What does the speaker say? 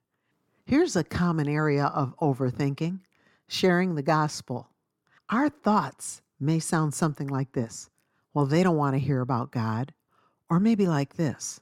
Here's a common area of overthinking sharing the gospel our thoughts may sound something like this well, they don't want to hear about God, or maybe like this